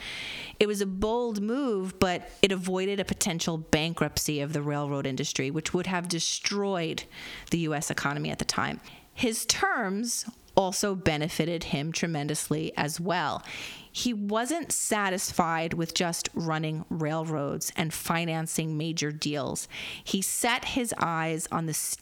it was a bold move but it avoided a potential bankruptcy of the railroad industry which would have destroyed the us economy at the time his terms also benefited him tremendously as well he wasn't satisfied with just running railroads and financing major deals. He set his eyes on the